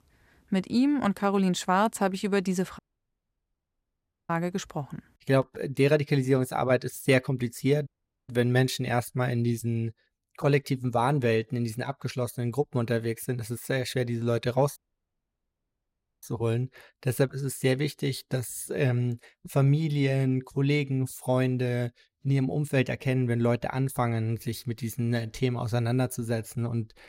Mit ihm und Caroline Schwarz habe ich über diese Frage gesprochen. Ich glaube, Deradikalisierungsarbeit ist sehr kompliziert, wenn Menschen erstmal in diesen kollektiven Wahnwelten, in diesen abgeschlossenen Gruppen unterwegs sind. Es ist sehr schwer, diese Leute rauszuholen. Deshalb ist es sehr wichtig, dass ähm, Familien, Kollegen, Freunde in ihrem Umfeld erkennen, wenn Leute anfangen, sich mit diesen Themen auseinanderzusetzen und